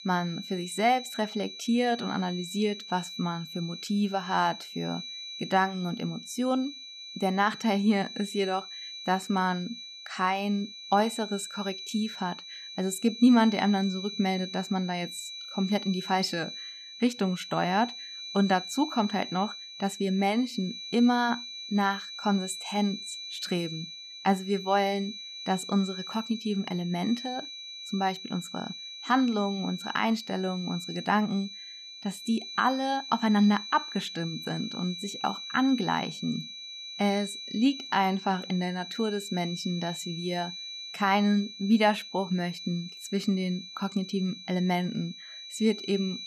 man für sich selbst reflektiert und analysiert, was man für Motive hat, für Gedanken und Emotionen. Der Nachteil hier ist jedoch, dass man kein äußeres Korrektiv hat. Also es gibt niemand, der einem dann zurückmeldet, dass man da jetzt komplett in die falsche Richtung steuert. Und dazu kommt halt noch, dass wir Menschen immer nach Konsistenz streben. Also wir wollen, dass unsere kognitiven Elemente, zum Beispiel unsere Handlungen, unsere Einstellungen, unsere Gedanken, dass die alle aufeinander abgestimmt sind und sich auch angleichen. Es liegt einfach in der Natur des Menschen, dass wir keinen Widerspruch möchten zwischen den kognitiven Elementen. Es wird eben